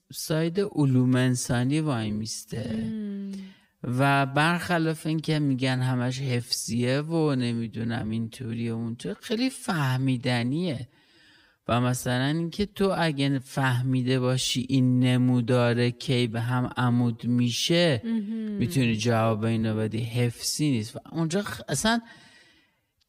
ساید علوم انسانی وای میسته و برخلاف اینکه میگن همش حفظیه و نمیدونم اینطوری اونجا خیلی فهمیدنیه و مثلا اینکه تو اگه فهمیده باشی این نموداره کی به هم عمود میشه مهم. میتونی جواب اینو بدی حفظی نیست اونجا اصلا